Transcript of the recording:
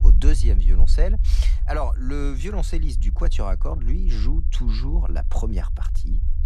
au deuxième violoncelle alors le violoncelliste du quatuor à cordes lui joue toujours la première partie